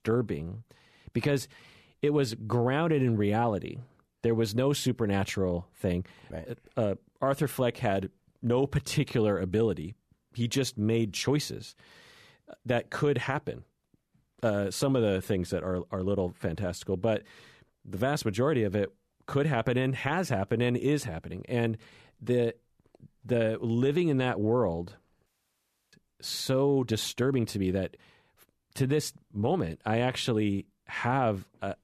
because it was grounded in reality there was no supernatural thing right. uh, arthur fleck had no particular ability he just made choices that could happen uh, some of the things that are, are a little fantastical but the vast majority of it could happen and has happened and is happening and the the living in that world so disturbing to me that f- to this moment, I actually have a,